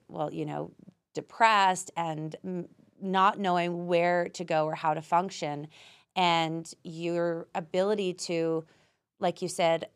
well, you know, depressed and. M- not knowing where to go or how to function and your ability to like you said